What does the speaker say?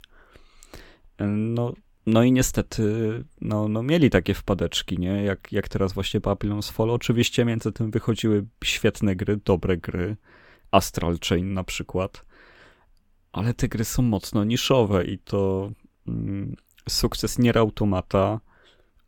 No, no i niestety, no, no mieli takie wpadeczki, nie? Jak, jak teraz właśnie Babylon's Fall. Oczywiście między tym wychodziły świetne gry, dobre gry. Astral Chain na przykład. Ale te gry są mocno niszowe i to... Mm, Sukces nierautomata